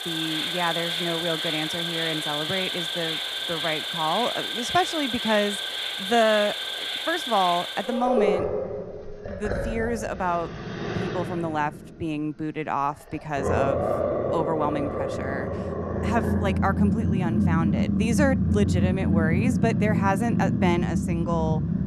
the yeah, there's no real good answer here, and celebrate is the the right call, especially because the first of all, at the moment, the fears about people from the left being booted off because of Overwhelming pressure have like are completely unfounded. These are legitimate worries, but there hasn't been a single